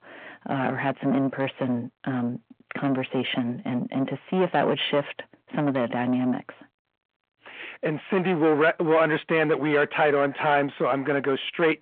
Uh, or had some in person um, conversation and, and to see if that would shift some of the dynamics. And Cindy will, re- will understand that we are tight on time. So I'm going to go straight